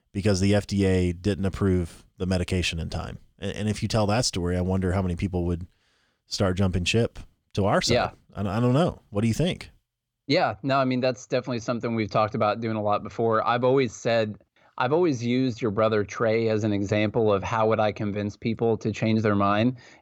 because the FDA didn't approve the medication in time, and if you tell that story, I wonder how many people would start jumping ship to our side. Yeah, I don't know. What do you think? Yeah, no, I mean that's definitely something we've talked about doing a lot before. I've always said, I've always used your brother Trey as an example of how would I convince people to change their mind.